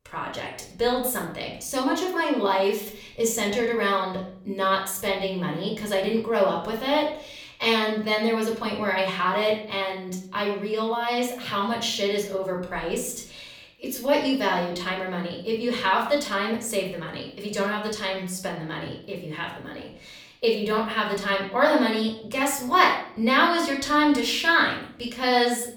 project, build something. So much of my life is centered around. Not spending money because I didn't grow up with it. And then there was a point where I had it and I realized how much shit is overpriced. It's what you value, time or money. If you have the time, save the money. If you don't have the time, spend the money. If you have the money. If you don't have the time or the money, guess what? Now is your time to shine because